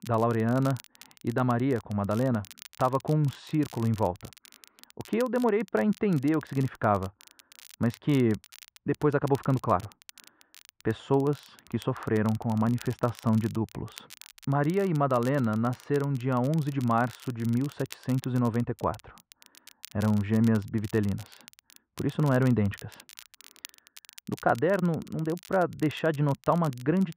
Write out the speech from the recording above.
da Laureana e da Maria com Madalena estava com um círculo em volta, o que eu demorei para entender o que significava, mas que depois acabou ficando claro. Pessoas que sofreram com a manifestação de duplos. Maria e Madalena nasceram dia 11 de março de 1794. Eram gêmeas bivitelinas, por isso não eram idênticas. Do caderno não deu para deixar de notar uma grande